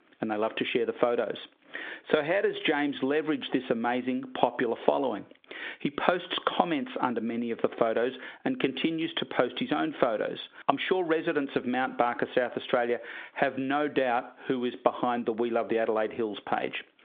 and they love to share the photos. So how does James leverage this amazing popular following? He posts comments under many of the photos and continues to post his own photos. I'm sure residents of Mount Barker South Australia have no doubt who is behind the We Love the Adelaide Hills page.